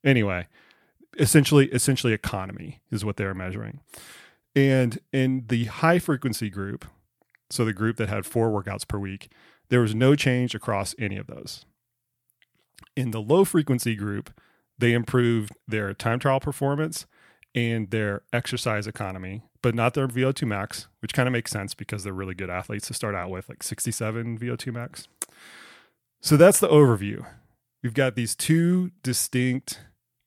Anyway, essentially, essentially economy is what they're measuring. And in the high frequency group, so, the group that had four workouts per week, there was no change across any of those. In the low frequency group, they improved their time trial performance and their exercise economy, but not their VO2 max, which kind of makes sense because they're really good athletes to start out with, like 67 VO2 max. So, that's the overview. We've got these two distinct